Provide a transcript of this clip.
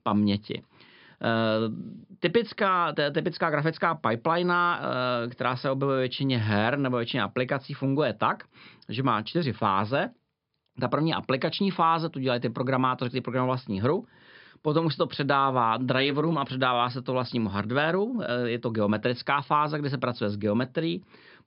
paměti. E, typická, t- typická, grafická pipeline, která se objevuje většině her nebo většině aplikací, funguje tak, že má čtyři fáze. Ta první aplikační fáze, tu dělají ty programátor, který programují vlastní hru. Potom už se to předává driverům a předává se to vlastnímu hardwareu. E, je to geometrická fáze, kde se pracuje s geometrií.